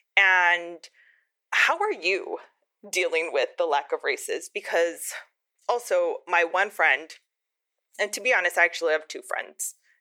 And how are you dealing with the lack of races? Because also, my one friend, and to be honest, I actually have two friends